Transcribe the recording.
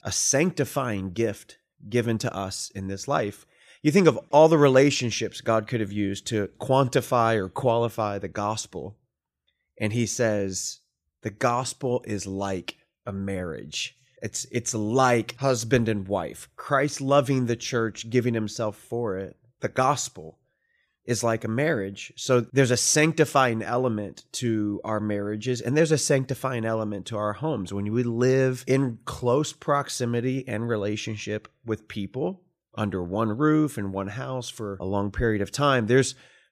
a sanctifying gift given to us in this life. You think of all the relationships God could have used to quantify or qualify the gospel, and he says the gospel is like a marriage it's it's like husband and wife christ loving the church giving himself for it the gospel is like a marriage so there's a sanctifying element to our marriages and there's a sanctifying element to our homes when we live in close proximity and relationship with people under one roof and one house for a long period of time there's